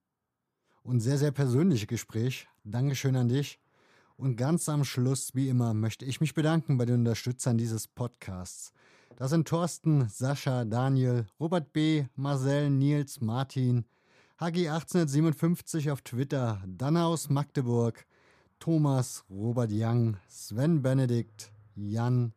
und sehr, sehr persönliche Gespräch. Dankeschön an dich. Und ganz am Schluss, wie immer, möchte ich mich bedanken bei den Unterstützern dieses Podcasts. Das sind Thorsten, Sascha, Daniel, Robert B., Marcel, Nils, Martin, HG1857 auf Twitter, Danhaus Magdeburg, Thomas, Robert Young, Sven Benedikt, Jan,